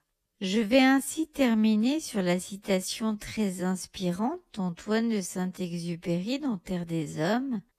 Je vais ainsi terminer sur la citation très inspirante d'Antoine de Saint Exupéry dans Terre des Hommes,